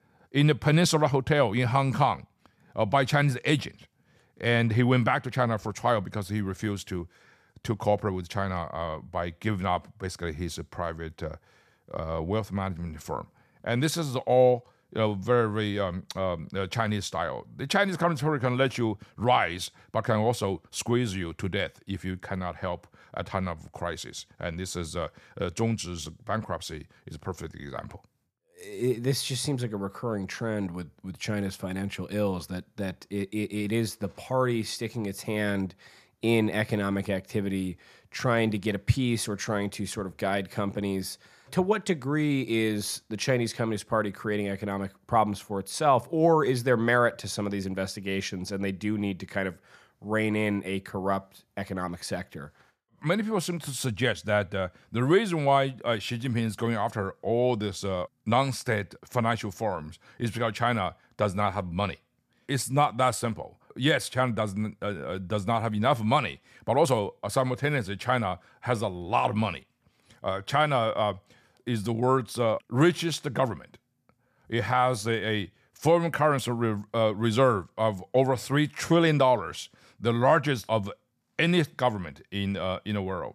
in the peninsula hotel in hong kong uh, by chinese agent and he went back to china for trial because he refused to, to cooperate with china uh, by giving up basically his private uh, uh, wealth management firm and this is all uh, very, very um, um, uh, Chinese style. The Chinese currency can let you rise, but can also squeeze you to death if you cannot help a ton of crisis. And this is uh, uh, Zhongzhi's bankruptcy is a perfect example. It, this just seems like a recurring trend with, with China's financial ills, that, that it, it, it is the party sticking its hand in economic activity, trying to get a piece or trying to sort of guide companies to what degree is the Chinese Communist Party creating economic problems for itself, or is there merit to some of these investigations, and they do need to kind of rein in a corrupt economic sector? Many people seem to suggest that uh, the reason why uh, Xi Jinping is going after all these uh, non-state financial firms is because China does not have money. It's not that simple. Yes, China doesn't uh, does not have enough money, but also uh, simultaneously, China has a lot of money. Uh, China. Uh, is the world's uh, richest government. it has a, a foreign currency re, uh, reserve of over $3 trillion, the largest of any government in uh, in the world.